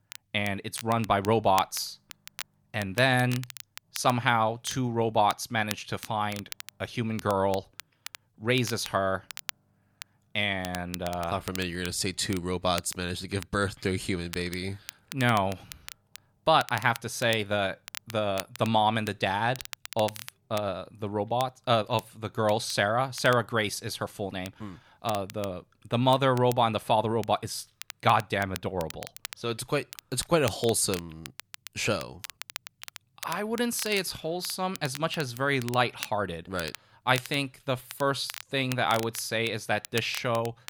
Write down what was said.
and it's run by robots, and then somehow two robots manage to find a human girl, raises her, and uh I thought for a minute you're gonna say two robots manage to give birth to a human baby. No. But I have to say that the the mom and the dad of uh the robot uh, of the girl Sarah Sarah Grace is her full name hmm. uh the the mother robot and the father robot is goddamn adorable so it's quite it's quite a wholesome show I wouldn't say it's wholesome as much as very lighthearted. right I think the first thing that I would say is that this show